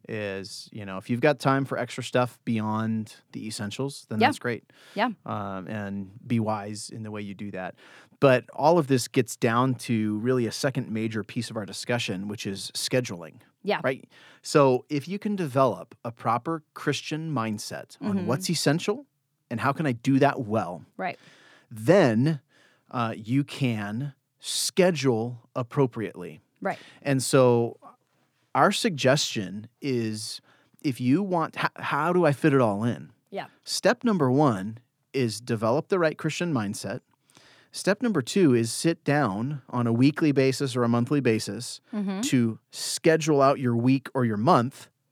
is you know if you've got time for extra stuff beyond the essentials then yeah. that's great yeah um, and be wise in the way you do that but all of this gets down to really a second major piece of our discussion which is scheduling yeah right so if you can develop a proper christian mindset mm-hmm. on what's essential and how can i do that well right then uh, you can Schedule appropriately. Right. And so, our suggestion is if you want, how, how do I fit it all in? Yeah. Step number one is develop the right Christian mindset. Step number two is sit down on a weekly basis or a monthly basis mm-hmm. to schedule out your week or your month